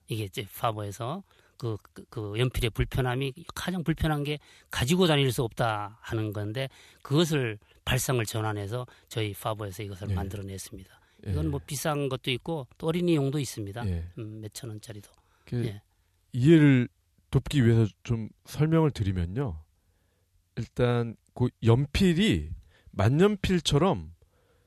네. 이게 제 파버에서. 그, 그 연필의 불편함이 가장 불편한 게 가지고 다닐 수 없다 하는 건데 그것을 발상을 전환해서 저희 파버에서 이것을 네. 만들어냈습니다. 네. 이건 뭐 비싼 것도 있고 어린이용도 있습니다. 네. 몇천 원짜리도. 예 네. 이해를 돕기 위해서 좀 설명을 드리면요. 일단 그 연필이